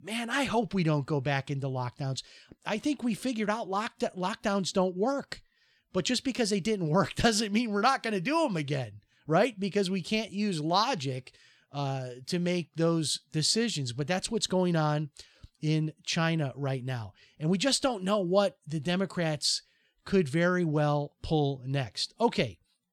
man i hope we don't go back into lockdowns i think we figured out lockdowns don't work but just because they didn't work doesn't mean we're not going to do them again right because we can't use logic uh, to make those decisions but that's what's going on in china right now and we just don't know what the democrats could very well pull next. Okay.